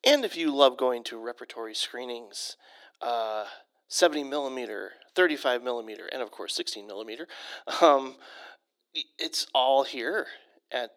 And if you love going to repertory screenings, uh, 70 millimeter, 35 millimeter, and of course 16 millimeter, um, it's all here at